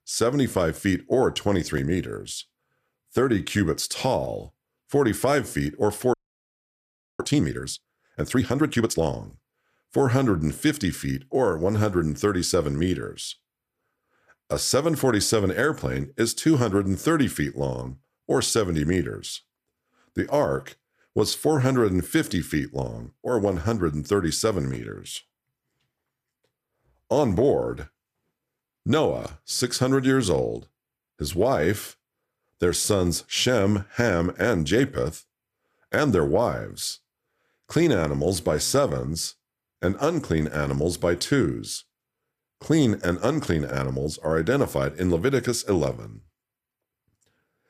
75 feet or 23 meters. 30 cubits tall, 45 feet or 14 meters. And 300 cubits long, 450 feet or 137 meters. A 747 airplane is 230 feet long, or 70 meters. The ark was 450 feet long, or 137 meters. On board, Noah, 600 years old, his wife, their sons Shem, Ham, and Japheth, and their wives, clean animals by sevens, and unclean animals by twos. Clean and unclean animals are identified in Leviticus 11.